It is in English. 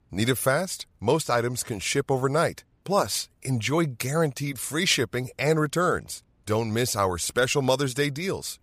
Need it fast? Most items can ship overnight. Plus, enjoy guaranteed free shipping and returns. Don't miss our special Mother's Day deals.